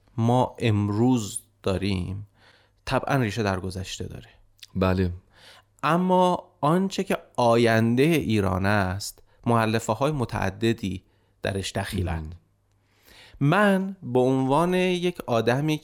ما امروز داریم طبعا ریشه در گذشته داره بله اما آنچه که آینده ایران است محلفه های متعددی درش دخیلند من به عنوان یک آدمی